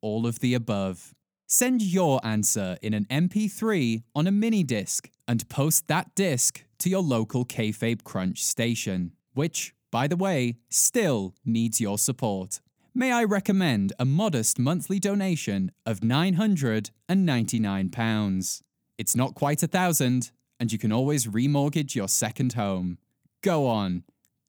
All of the above. Send your answer in an MP3 on a mini disc and post that disc to your local kayfabe crunch station, which, by the way, still needs your support. May I recommend a modest monthly donation of £999? It's not quite a thousand, and you can always remortgage your second home. Go on,